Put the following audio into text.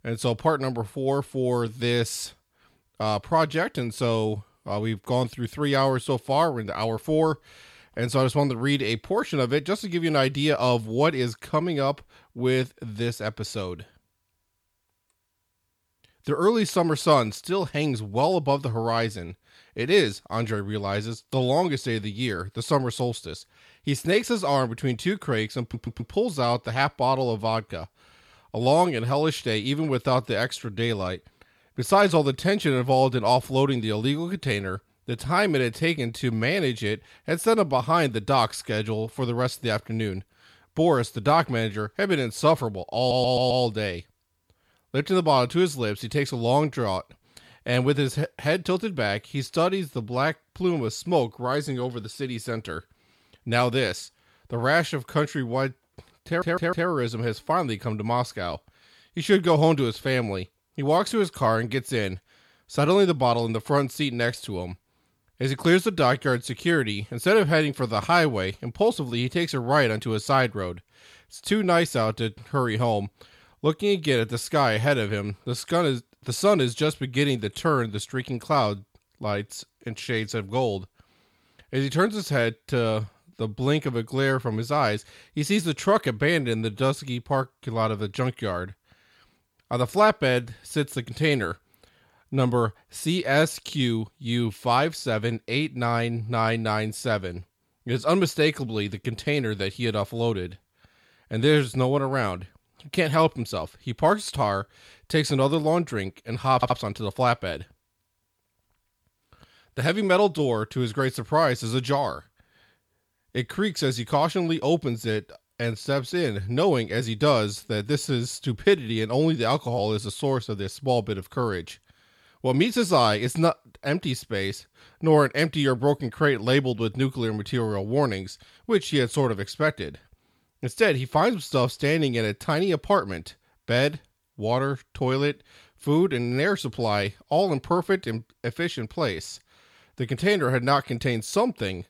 and so part number four for this uh project and so uh, we've gone through three hours so far we're into hour four and so I just wanted to read a portion of it just to give you an idea of what is coming up with this episode. The early summer sun still hangs well above the horizon. It is, Andre realizes, the longest day of the year, the summer solstice. He snakes his arm between two crates and pulls out the half bottle of vodka. A long and hellish day, even without the extra daylight. Besides all the tension involved in offloading the illegal container the time it had taken to manage it had set him behind the dock schedule for the rest of the afternoon boris the dock manager had been insufferable all day. lifting the bottle to his lips he takes a long draught and with his he- head tilted back he studies the black plume of smoke rising over the city center now this the rash of countrywide terrorism has finally come to moscow he should go home to his family he walks to his car and gets in suddenly the bottle in the front seat next to him. As he clears the dockyard security, instead of heading for the highway, impulsively he takes a right onto a side road. It's too nice out to hurry home. Looking again at the sky ahead of him, the sun is just beginning to turn the streaking cloud lights in shades of gold. As he turns his head, to the blink of a glare from his eyes, he sees the truck abandoned in the dusky parking lot of the junkyard. On the flatbed sits the container. Number C S Q U five seven eight nine nine nine seven is unmistakably the container that he had offloaded, and there's no one around. He can't help himself; he parks his tar, takes another long drink, and hops onto the flatbed. The heavy metal door, to his great surprise, is ajar. It creaks as he cautiously opens it and steps in, knowing, as he does, that this is stupidity, and only the alcohol is the source of this small bit of courage. What meets his eye is not empty space, nor an empty or broken crate labeled with nuclear material warnings, which he had sort of expected. Instead, he finds himself standing in a tiny apartment bed, water, toilet, food, and an air supply all in perfect and efficient place. The container had not contained something,